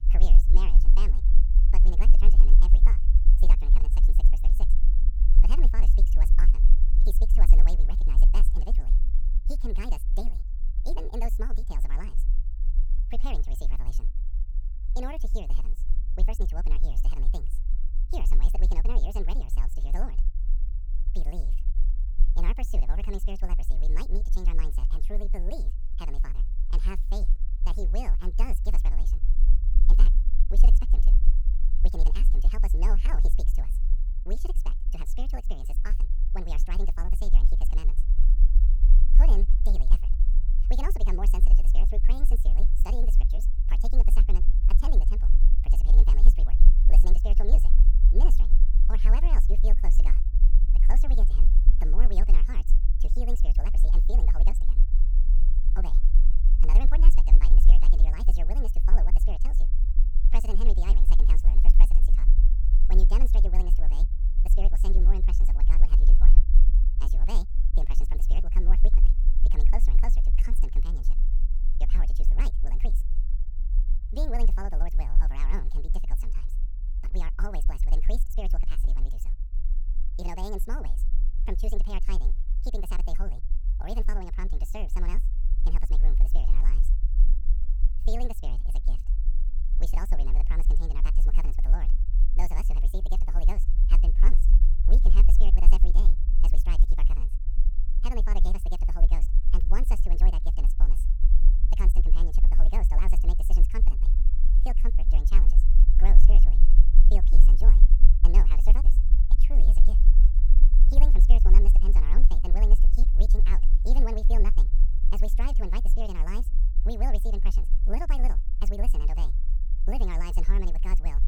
careers marriage and family but we neglect to turn to him in every thought see doctrine and covenant section 6 verse 36 but heavenly father speaks to us often he speaks to us in the way we recognize it best individually. He can guide us daily, even in those small details of our lives. Preparing to receive revelation. In order to hear the heavens, we first need to open our ears to heavenly things. Here are some ways that we can open our ears and ready ourselves to hear the Lord. Believe. In our pursuit of overcoming spiritual leprosy, we might need to change our mindset and truly believe Heavenly Father and have faith that He will and does give us revelation. In fact, we should expect Him to. We can even ask Him to help us know how He speaks to us. We should expect to have spiritual experiences often when we are striving to follow the Savior and keep His commandments. Put in Daily effort. We can also become more sensitive to the Spirit through praying sincerely, studying the Scriptures, partaking of the sacrament, attending the temple, participating in family history work, listening to spiritual music, ministering, or however else you feel close to God. The closer we get to Him, the more we open our hearts to healing spiritual leprosy and feeling the Holy Ghost again. Obey. Another important aspect of inviting the Spirit back into your life is your willingness to follow what the Spirit tells you. President Henry B. Eyring, second counselor in the First Presidency, taught When you demonstrate your willingness to obey, the Spirit will send you more impressions of what God would have you do for him. As you obey, the impressions from the Spirit will come more frequently, becoming closer and closer to constant companionship. Your power to choose the right will increase. Being willing to follow the Lord's will over our own can be difficult sometimes, but we are always blessed with increased spiritual capacity when we do so. Even obeying in small ways, from choosing to pay our tithing, keeping the Sabbath day holy, or even following a prompting to serve someone else, can help us make room for the Spirit in our lives. Feeling the Spirit is a gift. We should also remember the promise contained in our baptismal covenants with the Lord. Those of us who have received the gift of the Holy Ghost have been promised. We can have the Spirit with us every day as we strive to keep our covenants. Heavenly Father gave us the gift of the Holy Ghost and wants us to enjoy that gift in its fullness. The constant companionship of the Holy Ghost allows us to make decisions confidently, feel comfort during challenges, grow spiritually, Feel peace and joy, and know how to serve others. It truly is a gift. Healing from spiritual numbness depends on our own faith and willingness to keep reaching out, even when we feel nothing. As we strive to invite the Spirit in our lives, we will receive impressions, little by little, as we listen and obey. Living our lives in harmony with God's will